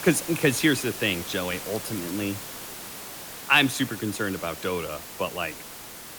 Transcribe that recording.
Because here's the thing, Joey. Ultimately, I'm super concerned about Dota, but like